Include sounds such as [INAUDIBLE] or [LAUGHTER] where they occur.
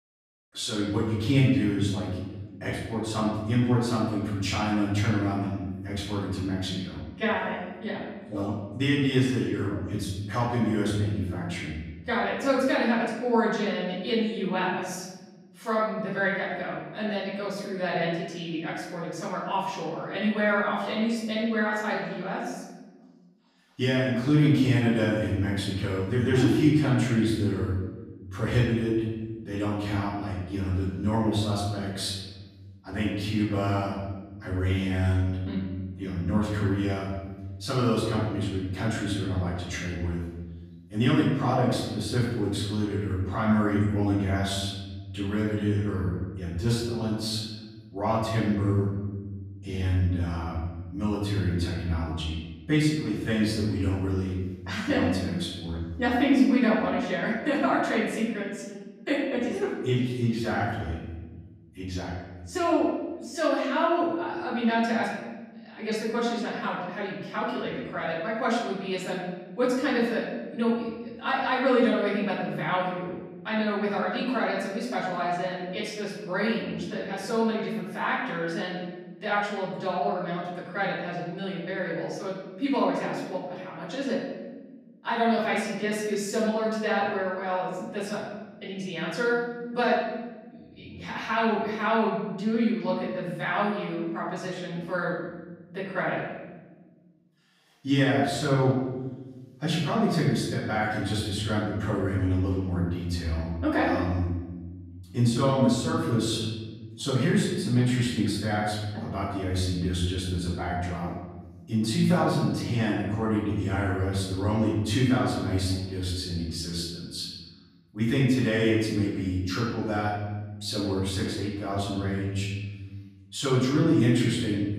So what you can't do is like export some import something from China, turn around and export it to Mexico. Got it. Yeah. Well, so the idea is that you're it's helping the U.S. manufacturing. Got it. So it's got to have its origin in the U.S. From the very get go. And then it goes through that entity exporting somewhere offshore, anywhere, off, any, anywhere outside of the US? Yeah, including Canada and Mexico. There, there's a few countries that are prohibited. They don't count, like, you know, the normal suspects. I think Cuba, Iran, mm. you know, North Korea, some of those companies, we, countries we don't like to trade with. And the only products specifically excluded are primary oil and gas derivative or yeah, distillants raw timber and uh, military technology basically things that we don't really [LAUGHS] want to explore yeah things we don't want to share [LAUGHS] our trade secrets [LAUGHS] it, exactly exactly so so how i mean not to ask i guess the question is not how, how do you calculate the credit my question would be is then what's kind of the you know i, I really don't know anything about the value I know with R and D credits that we specialize in. It's this range that has so many different factors, and the actual dollar amount of the credit has a million variables. So people always ask, "Well, but how much is it?" I don't know if I see DISC is similar to that, where well, it's, that's not an easy answer. But how how do you look at the value proposition for the credit? Yeah. So i should probably take a step back and just describe the program in a little more detail okay um, and so on the surface so here's some interesting stats about the icy disk just as a backdrop in 2010 according to the irs there were only 2000 IC disks in existence we think today it's maybe triple that somewhere 6000 8000 range so it's really interesting